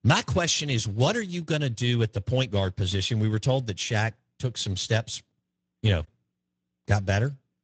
My question is what are you going to do at the point guard position? We were told that Shaq took some steps, you know, got better.